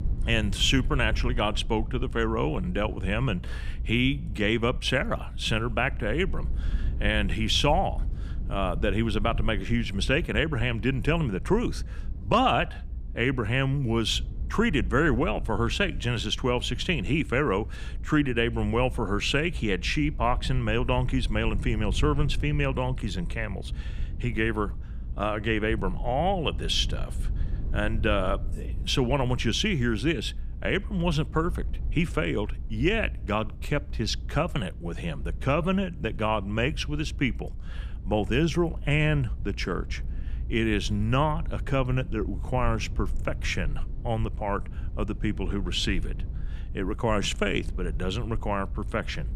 And supernaturally, God spoke to the Pharaoh and dealt with him. And he gave up Sarah, sent her back to Abram. And he saw uh, that he was about to make a huge mistake. And Abraham didn't tell him the truth. But Abraham was. Treated very well for her sake. Genesis 12, 16. He, Pharaoh, treated Abram well for her sake. He had sheep, oxen, male donkeys, male and female servants, female donkeys, and camels. He gave, her, uh, gave Abram all of this stuff. And uh, so, what I want you to see here is this Abram wasn't perfect, he failed, yet God kept his covenant with him, the covenant that God makes with his people, both Israel and the church. It is not a covenant that requires perfection on the part of the people who receive it. It requires faith, but it doesn't require perfection.